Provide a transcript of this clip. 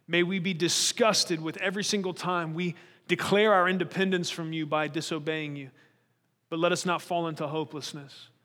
May we be disgusted with every single time we declare our independence from you by disobeying you. But let us not fall into hopelessness.